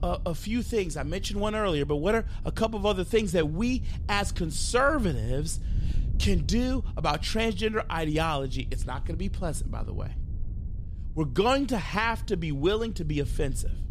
a, a few things? I mentioned one earlier, but what are a couple of other things that we as conservatives can do about transgender ideology? It's not going to be pleasant, by the way. We're going to have to be willing to be offensive.